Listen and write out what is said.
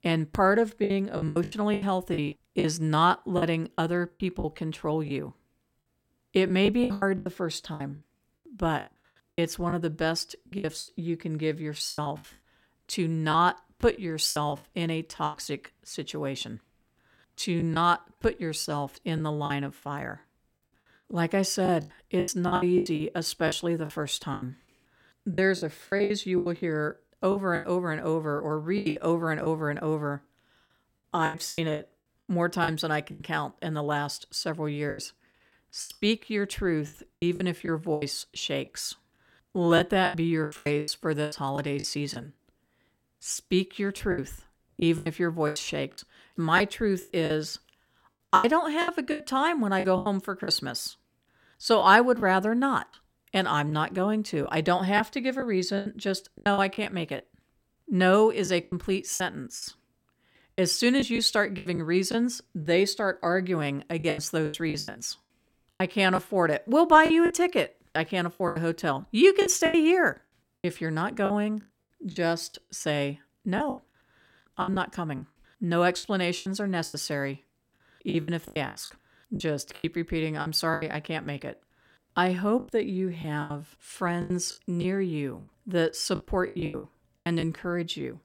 And part of being emotionally healthy is not letting other people control you. It may be hard the first time, but it's one of the best gifts you can give yourself to not put yourself in a toxic situation, to not put yourself in the line of fire. Like I said, it's not easy, especially the first time. There's a phrase you will hear over and over and over or read over and over and over. I've seen it more times than I can count in the last several years. Speak your truth, even if your voice shakes. Let that be your phrase for this holiday season. Speak your truth, even if your voice shakes. My truth is, I don't have a good time when I go home for Christmas. So, I would rather not, and I'm not going to. I don't have to give a reason, just no, I can't make it. No is a complete sentence. As soon as you start giving reasons, they start arguing against those reasons. I can't afford it. We'll buy you a ticket. I can't afford a hotel. You can stay here. If you're not going, just say no, I'm not coming. No explanations are necessary, even if they ask. Just keep repeating. I'm sorry, I can't make it. I hope that you have friends near you that support you and encourage you.